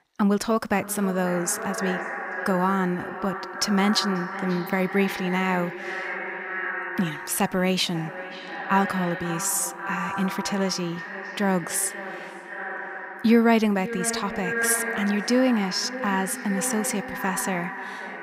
And we'll talk about some of those as we. Go on, but to mention them very briefly now, you know separation, alcohol abuse, uh, infertility, drugs. You're writing about these topics, and you're doing it as an associate professor